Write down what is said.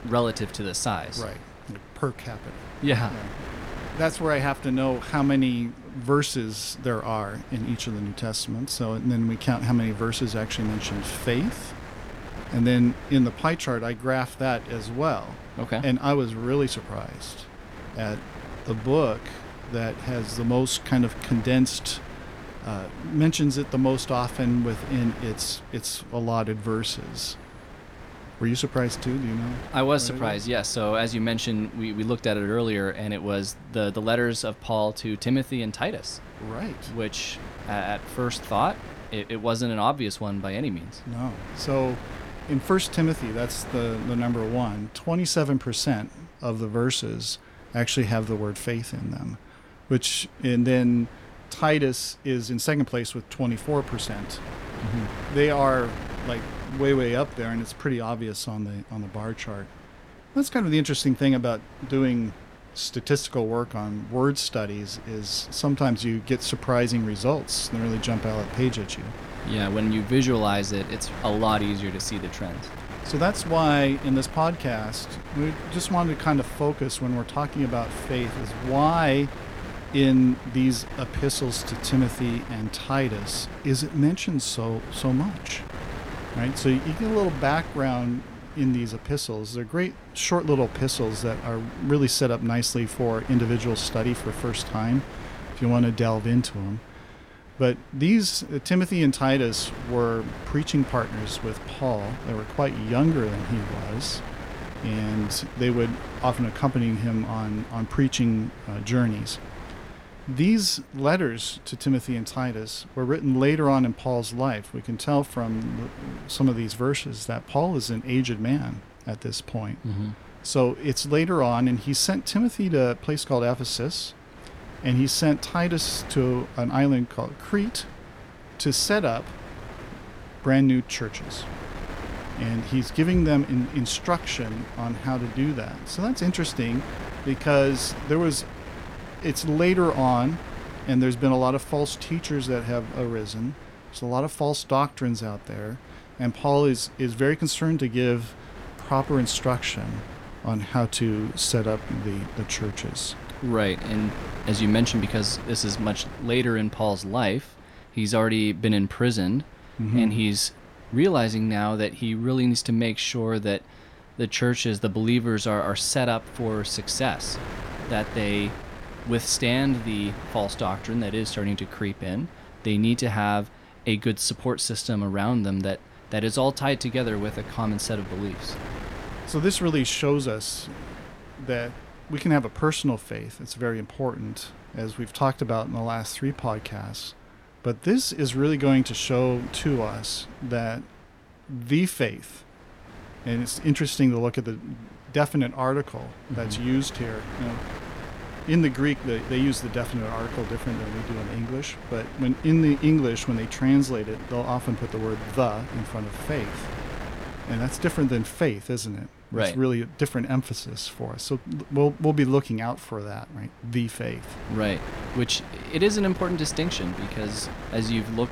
relative to the size, right? Like per capita. Yeah. yeah, That's where I have to know how many verses there are in each of the New Testaments. So, and then we count how many verses actually mention faith, and then in the pie chart, I graph that as well. Okay. And I was really surprised at the book that has the most kind of condensed. Uh, mentions it the most often within its its allotted verses were you surprised too do you know i was surprised yes yeah. so as you mentioned we we looked at it earlier and it was the the letters of paul to timothy and titus right which at first thought it, it wasn't an obvious one by any means no so in first timothy that's the the number one 27% of the verses actually have the word faith in them which and then titus is in second place with 24% mm-hmm. they are like way way up there and it's pretty obvious on the on the bar chart that's kind of the interesting thing about doing statistical work on word studies is sometimes you get surprising results and they really jump out of the page at you yeah when you visualize it it's a lot easier to see the trends so that's why in this podcast we just wanted to kind of focus when we're talking about faith is why in these epistles to Timothy and Titus, is it mentioned so so much, right? So you get a little background in these epistles. They're great, short little epistles that are really set up nicely for individual study for first time. If you want to delve into them, but these uh, Timothy and Titus were preaching partners with Paul. They were quite younger than he was, and they would often accompany him on on preaching uh, journeys. These letters to Timothy and Titus were written later on in Paul's life. We can tell from some of these verses that Paul is an aged man at this point. Mm-hmm. So it's later on, and he sent Timothy to a place called Ephesus, and he sent Titus to an island called Crete to set up brand new churches. And he's giving them an instruction on how to do that. So that's interesting because there was it's later on and there's been a lot of false teachers that have arisen so a lot of false doctrines out there and paul is is very concerned to give proper instruction on how to set up the the churches right and as you mentioned because this is much later in paul's life he's already been imprisoned mm-hmm. and he's realizing now that he really needs to make sure that the churches the believers are are set up for success that they Withstand the false doctrine that is starting to creep in, they need to have a good support system around them that that is all tied together with a common set of beliefs. so this really shows us that we can have a personal faith it's very important as we've talked about in the last three podcasts, but this is really going to show to us that the faith and it's interesting to look at the definite article that's mm-hmm. used here now. In the Greek, they, they use the definite article different than we do in English. But when in the English, when they translate it, they'll often put the word "the" in front of faith, and that's different than faith, isn't it? It's right. It's really a different emphasis for us. So we'll we'll be looking out for that, right? The faith, right? Which it is an important distinction because as you've